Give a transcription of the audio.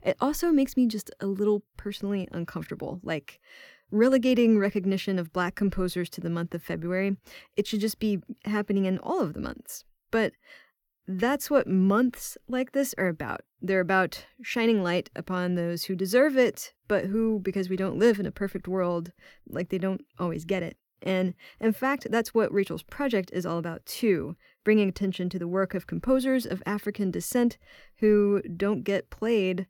it also makes me just a little personally uncomfortable. Like, relegating recognition of black composers to the month of february it should just be happening in all of the months but that's what months like this are about they're about shining light upon those who deserve it but who because we don't live in a perfect world like they don't always get it and in fact that's what rachel's project is all about too bringing attention to the work of composers of african descent who don't get played